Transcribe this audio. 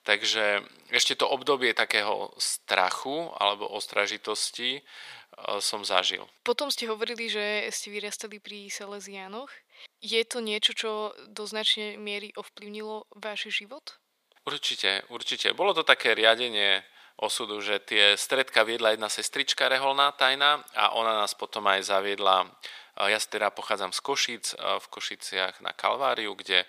Takže ešte to obdobie takého strachu alebo ostražitosti som zažil. Potom ste hovorili, že ste vyrasteli pri Selezianoch. Je to niečo, čo do miery ovplyvnilo váš život? Určite, určite. Bolo to také riadenie osudu, že tie stredka viedla jedna sestrička Reholná, Tajná, a ona nás potom aj zaviedla. Ja teda pochádzam z Košic, v Košiciach na Kalváriu, kde